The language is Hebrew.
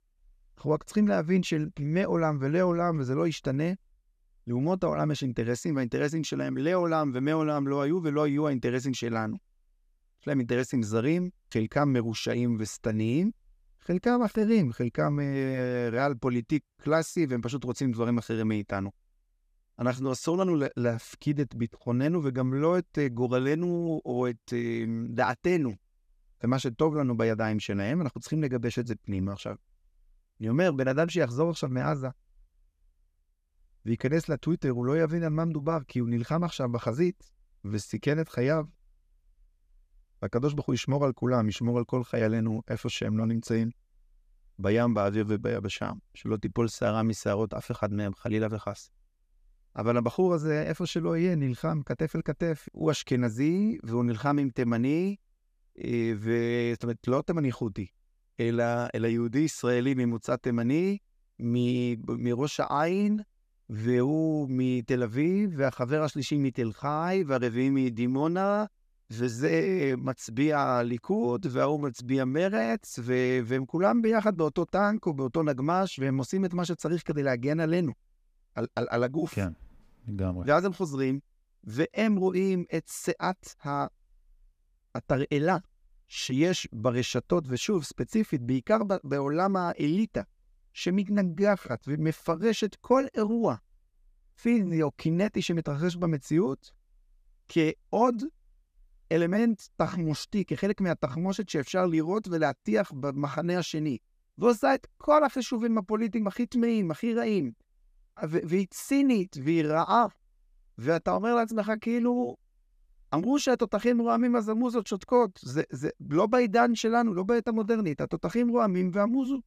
אנחנו רק צריכים להבין שמעולם ולעולם, וזה לא ישתנה. לאומות העולם יש אינטרסים, והאינטרסים שלהם לעולם ומעולם לא היו ולא יהיו האינטרסים שלנו. יש להם אינטרסים זרים, חלקם מרושעים ושטניים, חלקם אחרים, חלקם אה, ריאל פוליטי קלאסי, והם פשוט רוצים דברים אחרים מאיתנו. אנחנו, אסור לנו להפקיד את ביטחוננו וגם לא את אה, גורלנו או את אה, דעתנו. ומה שטוב לנו בידיים שלהם, אנחנו צריכים לגבש את זה פנימה עכשיו. אני אומר, בן אדם שיחזור עכשיו מעזה וייכנס לטוויטר, הוא לא יבין על מה מדובר, כי הוא נלחם עכשיו בחזית וסיכן את חייו. והקדוש ברוך הוא ישמור על כולם, ישמור על כל חיילינו איפה שהם לא נמצאים, בים, באוויר וביבשם, שלא תיפול שערה משערות אף אחד מהם, חלילה וחס. אבל הבחור הזה, איפה שלא יהיה, נלחם כתף אל כתף. הוא אשכנזי, והוא נלחם עם תימני, וזאת אומרת, לא תימני חותי. אל, ה, אל היהודי ישראלי ממוצא תימני, מ, מ- מראש העין, והוא מתל אביב, והחבר השלישי מתל חי, והרביעי מדימונה, וזה מצביע ליכוד, והאו"ם מצביע מרץ, ו- והם כולם ביחד באותו טנק או באותו נגמש, והם עושים את מה שצריך כדי להגן עלינו, על, על-, על הגוף. כן, לגמרי. ואז הם חוזרים, והם רואים את סיעת ה- התרעלה. שיש ברשתות, ושוב, ספציפית, בעיקר בעולם האליטה, שמתנגחת ומפרשת כל אירוע פיזי או קינטי שמתרחש במציאות, כעוד אלמנט תחמושתי, כחלק מהתחמושת שאפשר לראות ולהטיח במחנה השני, ועושה את כל החישובים הפוליטיים הכי טמאים, הכי רעים, והיא צינית, והיא רעה, ואתה אומר לעצמך, כאילו... אמרו שהתותחים רועמים, אז המוזות שותקות. זה, זה לא בעידן שלנו, לא בעת המודרנית. התותחים רועמים